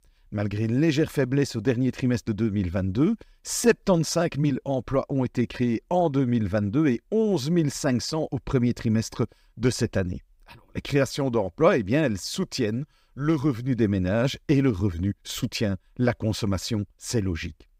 Malgré une légère faiblesse au dernier trimestre de 2022, 75 000 emplois ont été créés en 2022 et 11 500 au premier trimestre de cette année. Les créations d'emplois, de eh elles soutiennent le revenu des ménages et le revenu soutient la consommation. C'est logique.